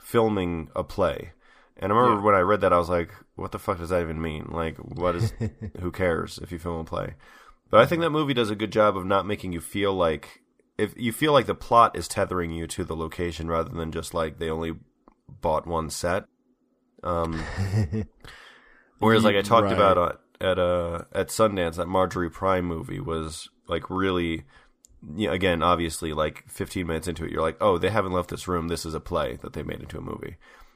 filming a play. And I remember yeah. when I read that I was like, what the fuck does that even mean? like what is who cares if you film a play? But I think that movie does a good job of not making you feel like if you feel like the plot is tethering you to the location rather than just like they only bought one set. Um whereas like I talked right. about at uh at Sundance that Marjorie Prime movie was like really you know, again obviously like fifteen minutes into it, you're like, oh, they haven't left this room. this is a play that they made into a movie,